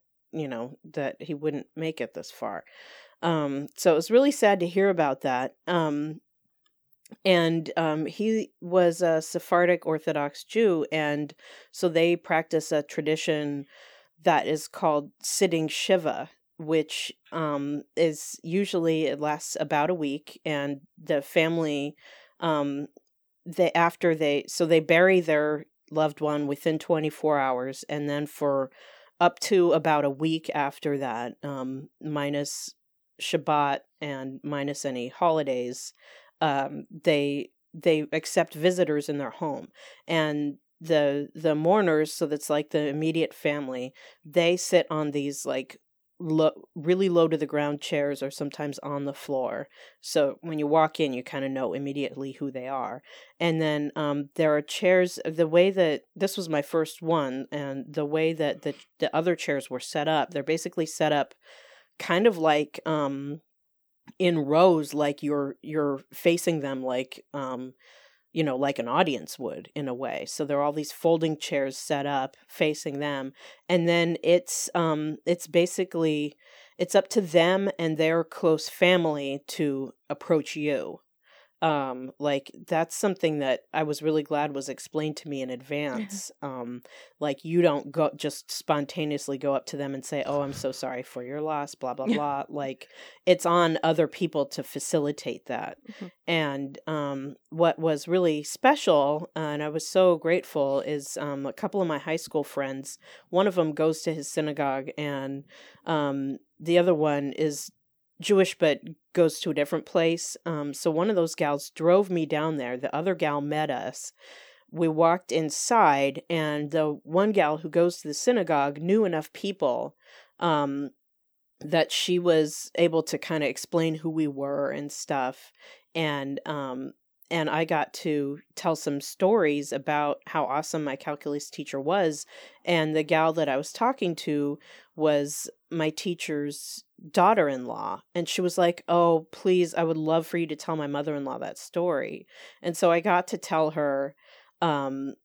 you know that he wouldn't make it this far um, so it was really sad to hear about that. Um and um he was a Sephardic Orthodox Jew and so they practice a tradition that is called sitting Shiva, which um is usually it lasts about a week and the family um they after they so they bury their loved one within twenty four hours and then for up to about a week after that, um minus Shabbat and minus any holidays, um, they they accept visitors in their home and the the mourners. So that's like the immediate family. They sit on these like lo- really low to the ground chairs, or sometimes on the floor. So when you walk in, you kind of know immediately who they are. And then um, there are chairs. The way that this was my first one, and the way that the the other chairs were set up, they're basically set up kind of like um in rows like you're you're facing them like um you know like an audience would in a way so there are all these folding chairs set up facing them and then it's um it's basically it's up to them and their close family to approach you um like that's something that i was really glad was explained to me in advance yeah. um like you don't go just spontaneously go up to them and say oh i'm so sorry for your loss blah blah yeah. blah like it's on other people to facilitate that mm-hmm. and um what was really special uh, and i was so grateful is um a couple of my high school friends one of them goes to his synagogue and um the other one is jewish but goes to a different place um so one of those gals drove me down there the other gal met us we walked inside and the one gal who goes to the synagogue knew enough people um that she was able to kind of explain who we were and stuff and um and I got to tell some stories about how awesome my calculus teacher was. And the gal that I was talking to was my teacher's daughter in law. And she was like, Oh, please, I would love for you to tell my mother in law that story. And so I got to tell her um,